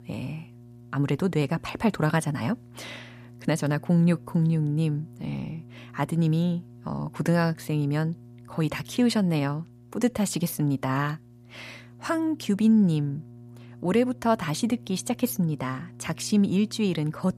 예. 아무래도 뇌가 팔팔 돌아가잖아요. 그나저나 0606님, 네. 아드님이, 어, 고등학생이면 거의 다 키우셨네요. 뿌듯하시겠습니다. 황규빈님, 올해부터 다시 듣기 시작했습니다. 작심 일주일은